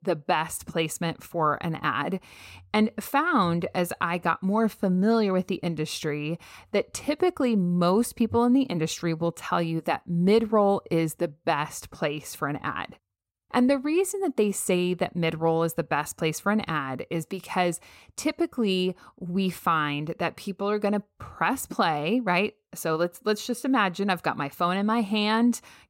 the best placement for an ad, and found as I got more familiar with the industry that typically most people in the industry will tell you that mid roll is the best place for an ad. And the reason that they say that mid roll is the best place for an ad is because typically we find that people are going to press play, right? So let's, let's just imagine I've got my phone in my hand,